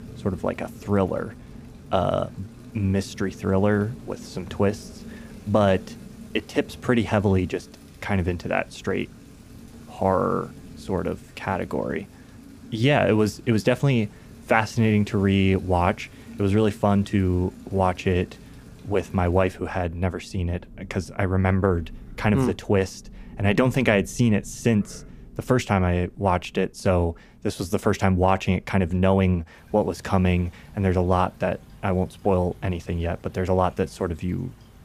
sort of like a thriller a mystery thriller with some twists, but it tips pretty heavily just kind of into that straight horror sort of category. Yeah, it was it was definitely fascinating to re-watch. It was really fun to watch it with my wife who had never seen it, because I remembered kind of mm. the twist. And I don't think I had seen it since the first time I watched it. So this was the first time watching it, kind of knowing what was coming. And there's a lot that I won't spoil anything yet, but there's a lot that sort of you